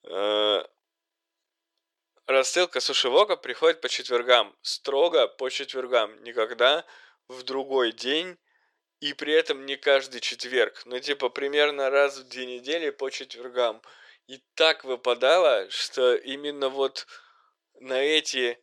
Рассылка Сушивока приходит по четвергам строго, по четвергам никогда, в другой день, и при этом не каждый четверг, но типа примерно раз в две недели по четвергам. И так выпадало, что именно вот на эти, э,